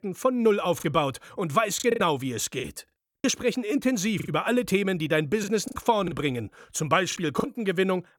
von Null aufgebaut und weiß genau, wie es geht. Wir sprechen intensiv über alle Themen, die dein Business nach vorne bringen, zum Beispiel Kundengewinnung,